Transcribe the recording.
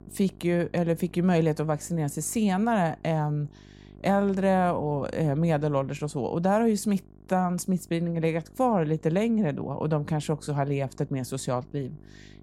fick ju, eller fick ju möjlighet att vaccinera sig senare än äldre och eh, medelålders och så, och där har ju smitt. Utan smittspridningen legat kvar lite längre då och de kanske också har levt ett mer socialt liv.